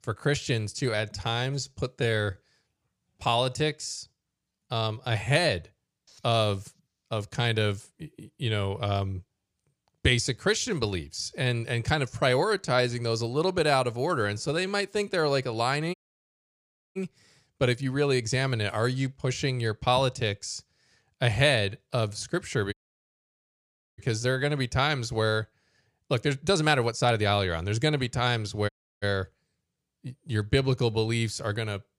for christians to at times put their politics um ahead of of kind of you know um Basic Christian beliefs and and kind of prioritizing those a little bit out of order and so they might think they're like aligning, but if you really examine it, are you pushing your politics ahead of Scripture? Because there are going to be times where, look, it doesn't matter what side of the aisle you're on. There's going to be times where y- your biblical beliefs are going to